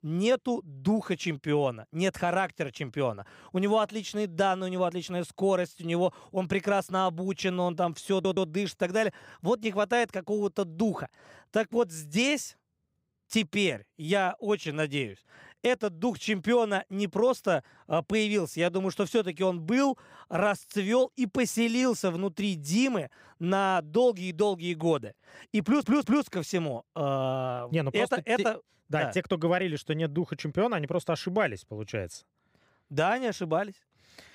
нету духа чемпиона, нет характера чемпиона. У него отличные данные, у него отличная скорость, у него он прекрасно обучен, он там все дышит и так далее. Вот не хватает какого-то духа. Так вот здесь Теперь я очень надеюсь, этот дух чемпиона не просто э, появился. Я думаю, что все-таки он был, расцвел и поселился внутри Димы на долгие-долгие годы. И плюс ко всему, э, не, просто это... те, это... Да. Да. Ja. Mustache, кто говорили, что нет духа чемпиона, они просто ошибались, получается. Да, они ошибались.